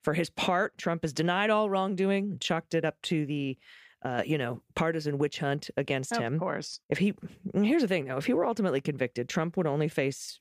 For his part, Trump has denied all wrongdoing, chucked it up to the, uh, you know, partisan witch hunt against of him. Of course, if he, here's the thing though, if he were ultimately convicted, Trump would only face